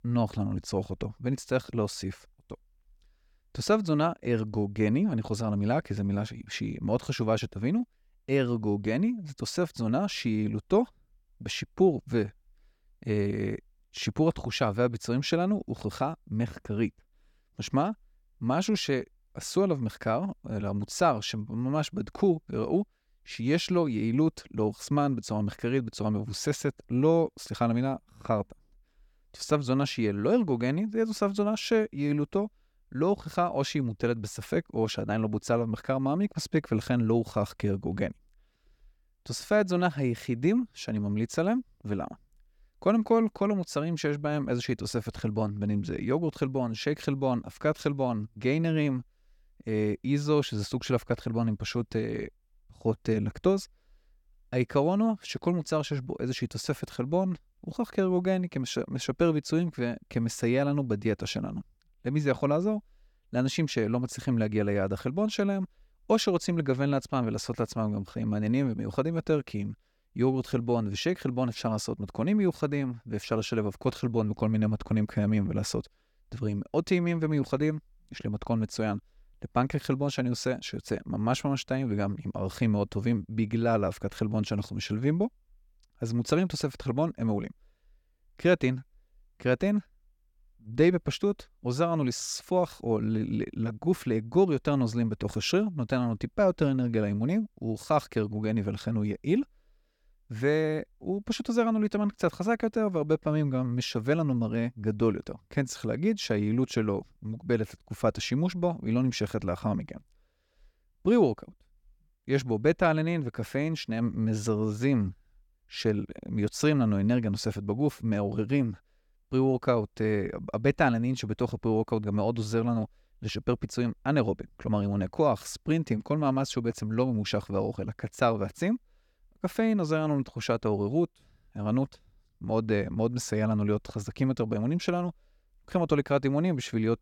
נוח לנו לצרוך אותו, ונצטרך להוסיף אותו. תוסף תזונה ארגוגני, אני חוזר למילה, כי זו מילה שהיא מאוד חשובה שתבינו, ארגוגני זה תוסף תזונה שיעילותו בשיפור ושיפור התחושה והביצועים שלנו הוכחה מחקרית. משמע, משהו ש... עשו עליו מחקר, אלא מוצר שממש בדקו וראו שיש לו יעילות לאורך זמן בצורה מחקרית, בצורה מבוססת, לא, סליחה על המילה, חרטה. תוסף תזונה שיהיה לא ארגוגני זה יהיה תוסף תזונה שיעילותו לא הוכחה או שהיא מוטלת בספק או שעדיין לא בוצע עליו מחקר מעמיק מספיק ולכן לא הוכח כארגוגני. תוספי התזונה היחידים שאני ממליץ עליהם, ולמה? קודם כל, כל המוצרים שיש בהם איזושהי תוספת חלבון, בין אם זה יוגורט חלבון, שייק חלבון, אבקת איזו, שזה סוג של אבקת חלבון עם פשוט רוט אה, לקטוז. אה, העיקרון הוא שכל מוצר שיש בו איזושהי תוספת חלבון, הוא הוכח כארגוגני, כמשפר ביצועים, וכמסייע לנו בדיאטה שלנו. למי זה יכול לעזור? לאנשים שלא מצליחים להגיע ליעד החלבון שלהם, או שרוצים לגוון לעצמם ולעשות לעצמם גם חיים מעניינים ומיוחדים יותר, כי עם יוגרוט חלבון ושייק חלבון אפשר לעשות מתכונים מיוחדים, ואפשר לשלב אבקות חלבון וכל מיני מתכונים קיימים ולעשות דברים מאוד טעימים ו לפנקר חלבון שאני עושה, שיוצא ממש ממש טעים וגם עם ערכים מאוד טובים בגלל ההפקת חלבון שאנחנו משלבים בו, אז מוצרים תוספת חלבון, הם מעולים. קריאטין, קריאטין די בפשטות, עוזר לנו לספוח או לגוף לאגור יותר נוזלים בתוך השריר, נותן לנו טיפה יותר אנרגיה לאימונים, הוא הוכח כארגוגני ולכן הוא יעיל. והוא פשוט עוזר לנו להתאמן קצת חזק יותר, והרבה פעמים גם משווה לנו מראה גדול יותר. כן צריך להגיד שהיעילות שלו מוגבלת לתקופת השימוש בו, והיא לא נמשכת לאחר מכן. פרי וורקאוט, יש בו בטה אלנין וקפאין, שניהם מזרזים של... יוצרים לנו אנרגיה נוספת בגוף, מעוררים פרי וורקאוט, הבטה אלנין שבתוך הפרי וורקאוט גם מאוד עוזר לנו לשפר פיצויים אנאירופיים, כלומר אימוני כוח, ספרינטים, כל מאמץ שהוא בעצם לא ממושך וארוך, אלא קצר ועצים. קפה נעוזר לנו לתחושת העוררות, ערנות, מאוד, מאוד מסייע לנו להיות חזקים יותר באימונים שלנו, לוקחים אותו לקראת אימונים בשביל להיות